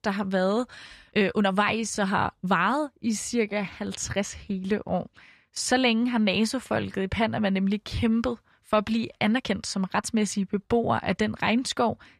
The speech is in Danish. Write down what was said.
der har været øh, undervejs og har varet i cirka 50 hele år. Så længe har nasofolket i Panama nemlig kæmpet for at blive anerkendt som retsmæssige beboere af den regnskov,